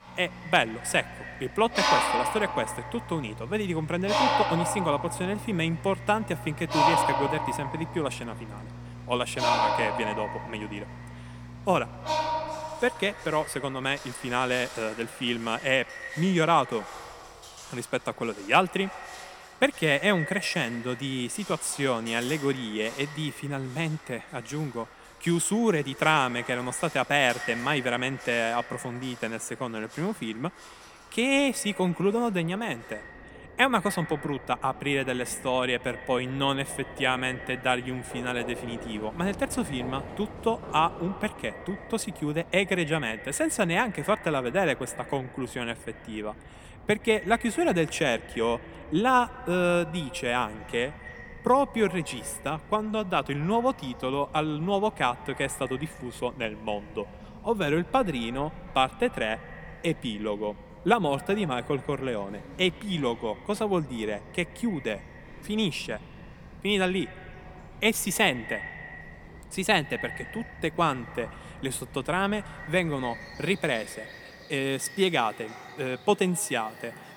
è bello, secco. Il plot è questo, la storia è questa, è tutto unito. Vedi di comprendere tutto, ogni singola porzione del film è importante affinché tu riesca a goderti sempre di più la scena finale. O la scena che viene dopo, meglio dire. Ora. Perché però secondo me il finale uh, del film è migliorato rispetto a quello degli altri? Perché è un crescendo di situazioni, allegorie e di finalmente, aggiungo, chiusure di trame che erano state aperte e mai veramente approfondite nel secondo e nel primo film, che si concludono degnamente. È una cosa un po' brutta aprire delle storie per poi non effettivamente dargli un finale definitivo. Ma nel terzo film tutto ha un perché. Tutto si chiude egregiamente, senza neanche fartela vedere questa conclusione effettiva. Perché la chiusura del cerchio la uh, dice anche proprio il regista quando ha dato il nuovo titolo al nuovo cut che è stato diffuso nel mondo, ovvero Il Padrino, Parte 3, Epilogo. La morte di Michael Corleone. Epilogo. Cosa vuol dire? Che chiude, finisce, finita lì. E si sente. Si sente perché tutte quante le sottotrame vengono riprese, eh, spiegate. Eh, potenziate